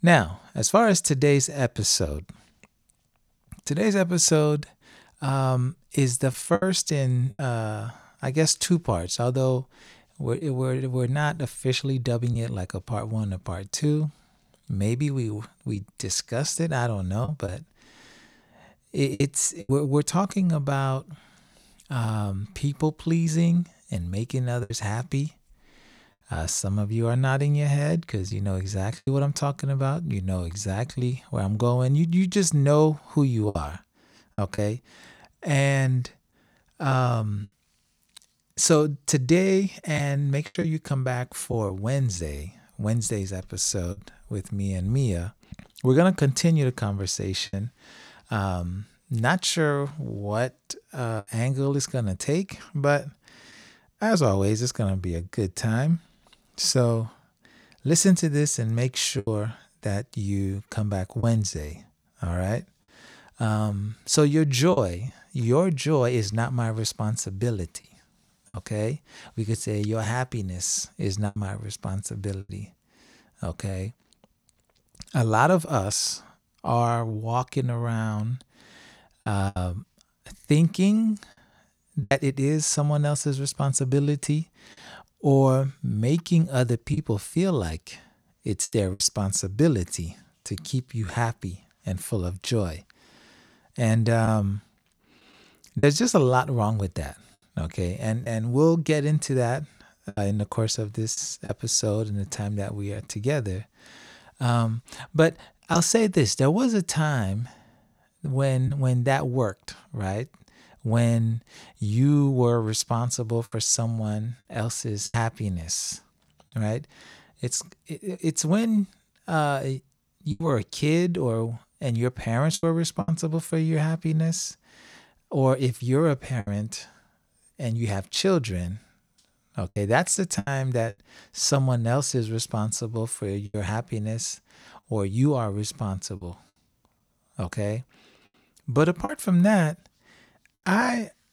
Now, as far as today's episode Today's episode um, Is the first in uh, I guess two parts Although we're, we're, we're not officially dubbing it Like a part one or part two maybe we, we discussed it i don't know but it, it's, we're, we're talking about um, people pleasing and making others happy uh, some of you are nodding your head because you know exactly what i'm talking about you know exactly where i'm going you, you just know who you are okay and um, so today and make sure you come back for wednesday Wednesday's episode with me and Mia. We're going to continue the conversation. Um, not sure what uh, angle it's going to take, but as always, it's going to be a good time. So listen to this and make sure that you come back Wednesday. All right. Um, so, your joy, your joy is not my responsibility. Okay, we could say your happiness is not my responsibility. Okay, a lot of us are walking around uh, thinking that it is someone else's responsibility or making other people feel like it's their responsibility to keep you happy and full of joy, and um, there's just a lot wrong with that okay and, and we'll get into that uh, in the course of this episode and the time that we are together um, but i'll say this there was a time when when that worked right when you were responsible for someone else's happiness right it's it, it's when uh, you were a kid or and your parents were responsible for your happiness or if you're a parent and you have children okay that's the time that someone else is responsible for your happiness or you are responsible okay but apart from that i